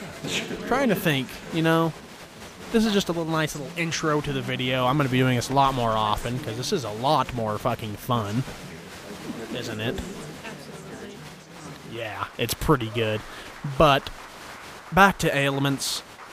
trying to think. You know, this is just a little nice little intro to the video. I'm gonna be doing this a lot more often because this is a lot more fucking fun, isn't it? Absolutely. Yeah, it's pretty good. But back to elements.